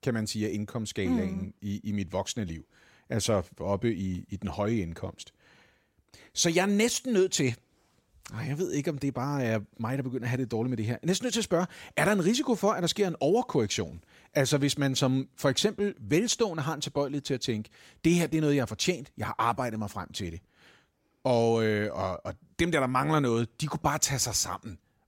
kan man sige, af mm. i, i mit voksne liv. Altså oppe i, i den høje indkomst. Så jeg er næsten nødt til. Ej, jeg ved ikke, om det er bare er mig, der begynder at have det dårligt med det her. Jeg næsten nødt til at spørge. Er der en risiko for, at der sker en overkorrektion? Altså hvis man som for eksempel velstående har en tilbøjelighed til at tænke, det her det er noget, jeg har fortjent, jeg har arbejdet mig frem til det. Og, øh, og, og dem, der der mangler noget, de kunne bare tage sig sammen.